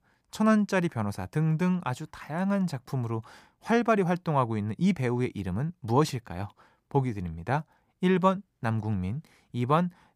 '천원짜리 변호사' 등등 아주 다양한 작품으로 활발히 활동하고 있는 이 배우의 이름은 무엇일까요? 보기 드립니다. 1번 남국민, 2번